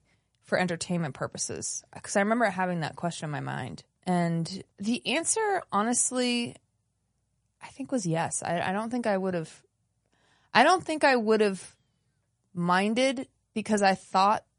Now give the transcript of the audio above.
for entertainment purposes? Cause I remember having that question in my mind. And the answer honestly. I think was yes. I don't think I would have I don't think I would have minded because I thought